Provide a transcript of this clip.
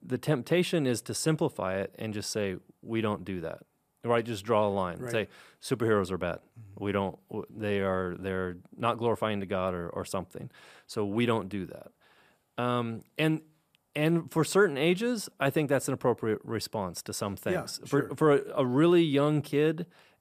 the temptation is to simplify it and just say we don't do that. Right, just draw a line and right. say superheroes are bad. We don't, they are they're not glorifying to God or, or something. So we don't do that. Um, and, and for certain ages, I think that's an appropriate response to some things. Yeah, sure. For, for a, a really young kid,